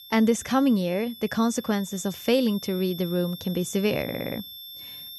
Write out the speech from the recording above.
And this coming year, the consequences of failing to read the room can be severe.